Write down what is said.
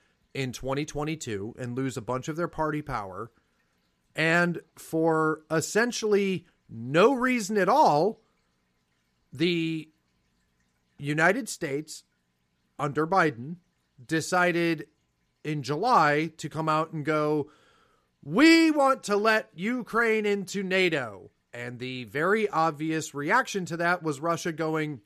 in 2022 and lose a bunch of their party power. And for essentially no reason at all, the United States under Biden decided. In July, to come out and go, we want to let Ukraine into NATO. And the very obvious reaction to that was Russia going